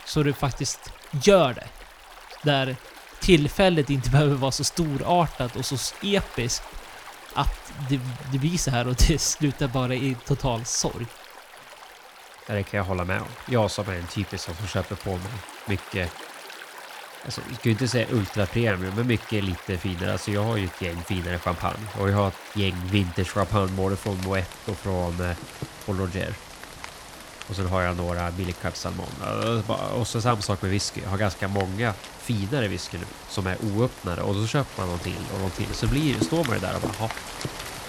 så du faktiskt gör det. Där tillfället inte behöver vara så storartat och så episkt. Att det, det blir så här och det slutar bara i total sorg. Det kan jag hålla med om. Jag som är en typisk som köper på mig mycket... Alltså, jag ska inte säga ultra premium, men mycket lite finare. Så alltså, jag har ju ett gäng finare champagne. Och jag har ett gäng vinterchampagne. både från Moet och från eh, Paul Roger. Och sen har jag några billigt alltså, Och så samma sak med whisky. Jag har ganska många finare whisky nu. Som är oöppnade. Och så köper man någon till och någon till. Sen står man ju där och bara, jaha.